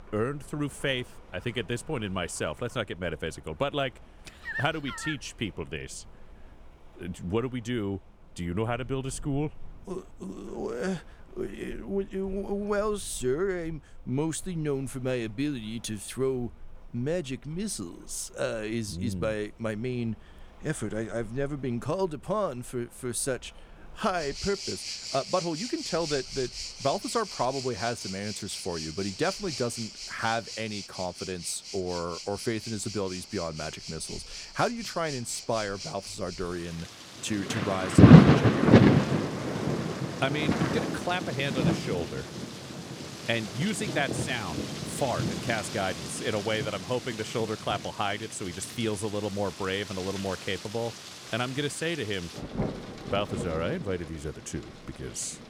earned through faith i think at this point in myself let's not get metaphysical but like how do we teach people this what do we do do you know how to build a school well, sir, I'm mostly known for my ability to throw magic missiles, uh, is, mm. is my, my main effort. I, I've never been called upon for, for such high purpose. Uh, Butthole, you can tell that, that Balthazar probably has some answers for you, but he definitely doesn't have any confidence or, or faith in his abilities beyond magic missiles. How do you try and inspire Balthazar Durian to, to rise to the occasion here? I mean, I'm going to clap a hand on his shoulder and using that sound, fart, and cast guidance in a way that I'm hoping the shoulder clap will hide it so he just feels a little more brave and a little more capable. And I'm going to say to him, Balthazar, I invited these other two because.